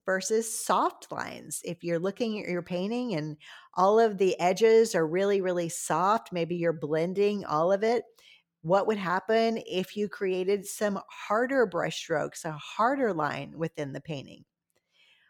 versus soft lines. If you're looking at your painting and all of the edges are really really soft, maybe you're blending all of it. What would happen if you created some harder brushstrokes, a harder line within the painting?